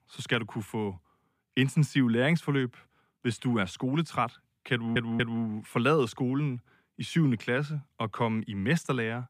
så skal du kunne få intensiv læringsforløb. Hvis du er skoletræt, kan du forlade skolen i syvende klasse og komme i mesterlærer.